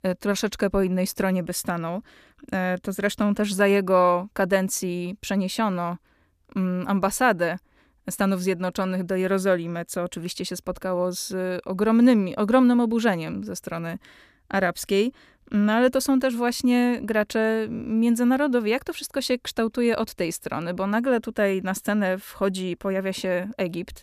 Troszeczkę po innej stronie by stanął. To zresztą też za jego kadencji przeniesiono ambasadę Stanów Zjednoczonych do Jerozolimy, co oczywiście się spotkało z ogromnym, ogromnym oburzeniem ze strony arabskiej, no ale to są też właśnie gracze międzynarodowi. Jak to wszystko się kształtuje od tej strony? Bo nagle tutaj na scenę wchodzi, pojawia się Egipt,